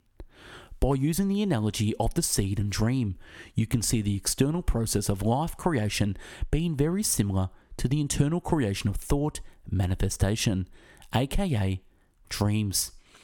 By using the analogy of the seed and dream, you can see the external process of life creation being very similar to the internal creation of thought manifestation, aka dreams.